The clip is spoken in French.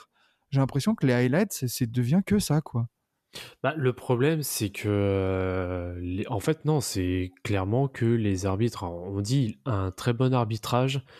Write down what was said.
J'ai l'impression que les highlights c'est, c'est devient que ça quoi. Bah, le problème c'est que euh, les... en fait, non, c'est clairement que les arbitres on dit un très bon arbitrage,